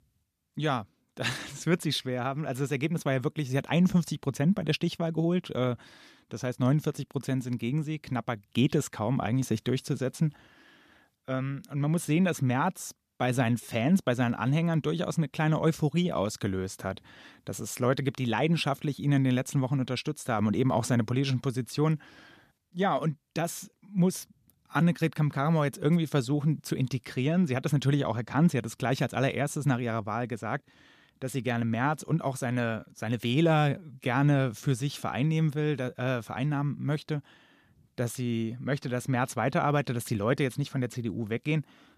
Ja, das wird sie schwer haben. Also, das Ergebnis war ja wirklich, sie hat 51 Prozent bei der Stichwahl geholt. Das heißt, 49 Prozent sind gegen sie. Knapper geht es kaum, eigentlich sich durchzusetzen. Und man muss sehen, dass Merz bei seinen Fans, bei seinen Anhängern durchaus eine kleine Euphorie ausgelöst hat. Dass es Leute gibt, die leidenschaftlich ihn in den letzten Wochen unterstützt haben und eben auch seine politischen Positionen. Ja, und das muss. Annegret Kamkaramor jetzt irgendwie versuchen zu integrieren. Sie hat das natürlich auch erkannt. Sie hat es gleich als allererstes nach ihrer Wahl gesagt, dass sie gerne Merz und auch seine, seine Wähler gerne für sich vereinnehmen will, äh, vereinnahmen möchte. Dass sie möchte, dass Merz weiterarbeitet, dass die Leute jetzt nicht von der CDU weggehen.